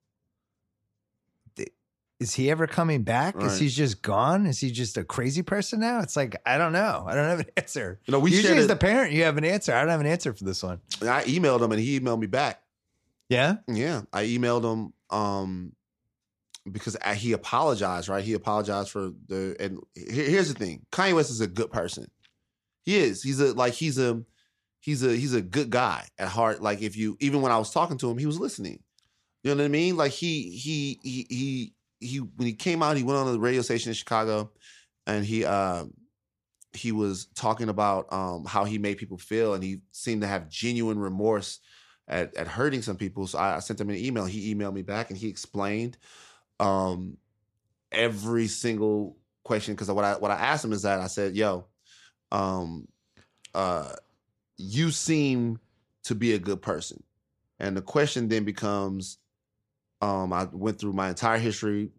is he ever coming back right. is he just gone is he just a crazy person now it's like i don't know i don't have an answer you no know, usually as the parent you have an answer i don't have an answer for this one i emailed him and he emailed me back yeah yeah i emailed him um because he apologized, right? He apologized for the. And here's the thing: Kanye West is a good person. He is. He's a like he's a he's a he's a good guy at heart. Like if you even when I was talking to him, he was listening. You know what I mean? Like he he he he, he When he came out, he went on the radio station in Chicago, and he uh, he was talking about um, how he made people feel, and he seemed to have genuine remorse at, at hurting some people. So I, I sent him an email. He emailed me back, and he explained um every single question cuz what I what I asked him is that I said yo um uh you seem to be a good person and the question then becomes um, I went through my entire history